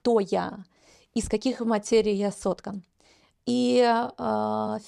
я, из каких материй я сотка. И в